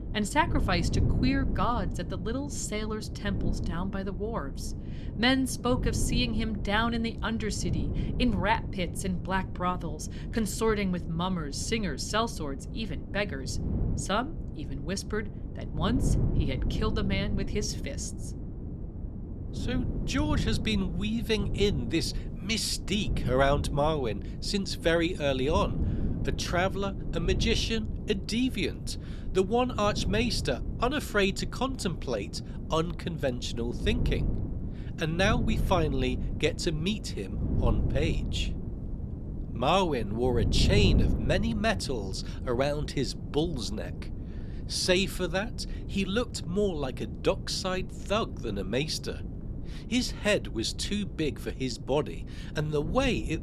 and sacrificed to queer gods at the little sailors' temples down by the wharves. Men spoke of seeing him down in the undercity, in rat pits and black brothels, consorting with mummers, singers, sellswords, even beggars. Some even whispered that once he had killed a man with his fists. So George has been weaving in this mystique around Marwin since very early on. A traveller, a magician, a deviant, the one archmaester unafraid to contemplate unconventional thinking. And now we finally get to meet him on page. Marwin wore a chain of many metals around his bull's neck. Save for that, he looked more like a dockside thug than a maester. His head was too big for his body, and the way it